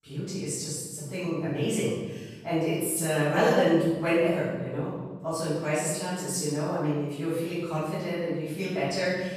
beauty is just something amazing, and it's uh, relevant whenever you know also in crisis times as you know i mean if you're feeling confident and you feel better